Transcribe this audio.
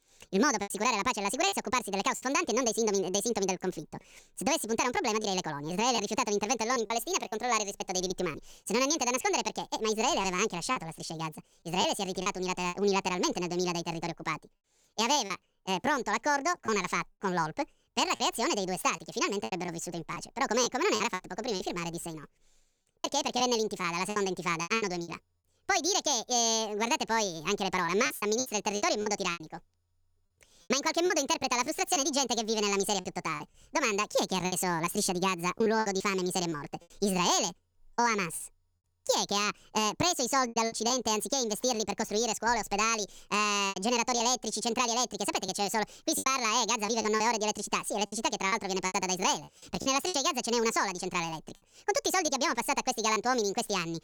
Il modo per assicurare la pace e la sicurezza è occuparsi delle cause fondanti e non dei sintomi, dei sintomi del conflitto. Se dovessi puntare a un problema, direi le colonie. Israele ha rifiutato l'intervento dell'ONU in Palestina per controllare il rispetto dei diritti umani. Se non ha niente da nascondere, perché? Eh, ma Israele aveva anche lasciato la striscia di Gaza. Israele si è ritirato unilater- unilateralmente nel 2000 dai territori occupati. E aveva... Eh, pronto l'accordo con Arafat, con l'OLP, per la creazione dei due stati che finalmente avrebbero vissuto in pace. Però come non è Arafat poco prima di firmare disse no. Perché? Perché venne l'intifada, la seconda intifada, anno 2000. Puoi dire che, eh, guardate poi anche le parole, Hamas amministra il territorio in modo tirannico. Ma in qualche modo interpreta la frustrazione di gente che vive nella miseria più totale. Domanda: Chi è che ha reso la striscia di Gaza un luogo di fame, miseria e morte? Israele o Hamas? Chi è che ha? Eh, preso i soldi dall'Occidente anziché investirli per costruire scuole, ospedali, eh, generatori elettrici, centrali elettriche. Sapete che c'è solo. Qui si parla, eh, Gaza vive con nove ore di elettricità. Sì, elettricità che tra l'altro viene passata da Israele, perché nella striscia di Gaza ce n'è una sola di centrale elettrica. Con tutti i soldi che abbiamo passato a questi galantuomini in questi anni,